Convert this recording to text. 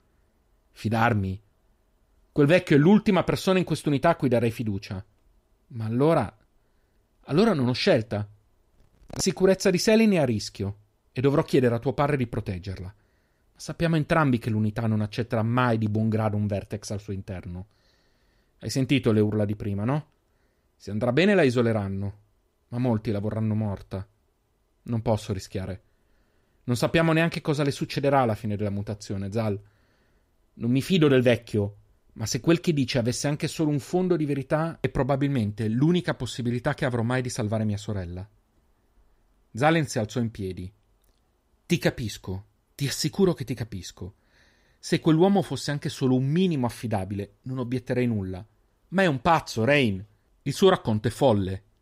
Fidarmi? Quel vecchio è l'ultima persona in quest'unità a cui darei fiducia. Ma allora. allora non ho scelta. La sicurezza di Selene è a rischio e dovrò chiedere a tuo parere di proteggerla. Ma sappiamo entrambi che l'unità non accetterà mai di buon grado un vertex al suo interno. Hai sentito le urla di prima, no? Se andrà bene la isoleranno, ma molti la vorranno morta. Non posso rischiare. Non sappiamo neanche cosa le succederà alla fine della mutazione, Zal. Non mi fido del vecchio. Ma se quel che dice avesse anche solo un fondo di verità è probabilmente l'unica possibilità che avrò mai di salvare mia sorella. Zalen si alzò in piedi. Ti capisco, ti assicuro che ti capisco. Se quell'uomo fosse anche solo un minimo affidabile, non obietterei nulla, ma è un pazzo, Rein, il suo racconto è folle.